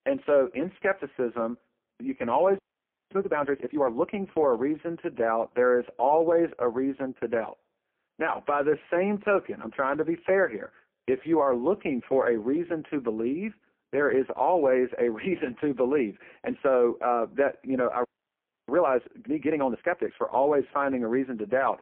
And so in skepticism, you can always move the boundaries. If you are looking for a reason to doubt, there is always a reason to doubt. Now, by the same token, I'm trying to be fair here if you are looking for a reason to believe there is always a reason to believe and so uh, that you know i realize me getting on the skeptics for always finding a reason to doubt